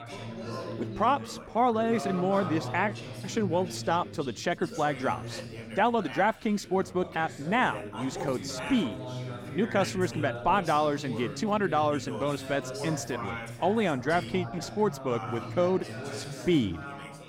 With props, parlays, and more, this action won't stop till the checkered flag drops. Download the DraftKings Sportsbook app now. Use code SPEED. New customers can bet $5 and get $200 in bonus bets instantly. Only on DraftKings Sportsbook with code SPEED.